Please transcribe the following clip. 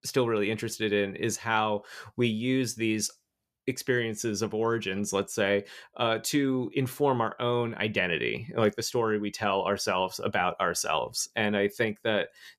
still really interested in is how we use these experiences of origins, let's say, uh, to inform our own identity, like the story we tell ourselves about ourselves. And I think that